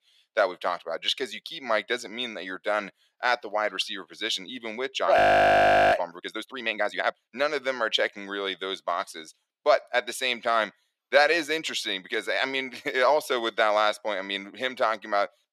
that we've talked about. Just because you keep Mike doesn't mean that you're done at the wide receiver position, even with Josh right. Palmer, because those three main guys you have, none of them are checking really those boxes. But at the same time, that is interesting because, I mean, also with that last point, I mean, him talking about.